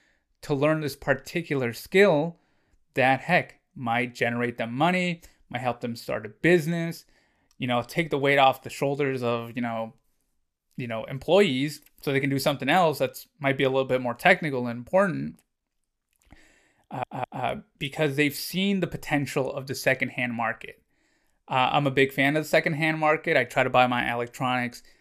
to learn this particular skill that heck might generate them money might help them start a business, you know, take the weight off the shoulders of, you know, you know, employees so they can do something else. That's might be a little bit more technical and important, uh, because they've seen the potential of the secondhand market. Uh, I'm a big fan of the secondhand market. I try to buy my electronics